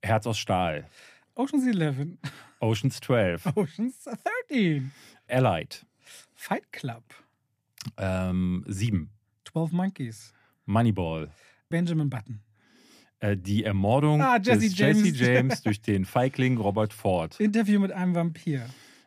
Herz aus Stahl. Ocean's 11 Ocean's 12 Ocean's 13 Allied. Fight Club. Ähm, sieben. Twelve Monkeys. Moneyball. Benjamin Button. Äh, die Ermordung von ah, Jesse, Jesse James durch den Feigling Robert Ford. Interview mit einem Vampir.